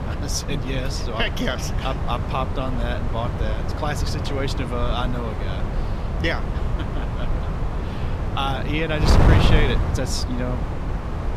I said yes so Heck I guess I, I popped on that and bought that. It's a classic situation of a I know a guy. Yeah. uh Ian I just appreciate it. That's you know